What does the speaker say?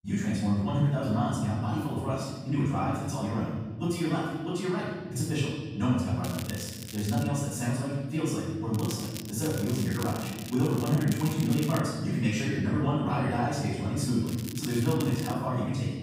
you transformed 100,000 miles and a body full of rust into a drive that's all your own. Look to your left, look to your right. It's official. No one's got a ride like this. There's nothing else that sounds like, feels like, or looks like the set of wheels in your garage. With over 122 million parts, you can make sure your number one ride or die stays running smoothly, so there's no limit to how far you can take it.